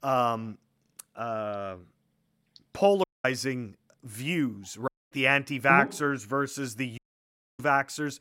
uh, polarizing views, right? The anti-vaxxers versus the you to vaxxers.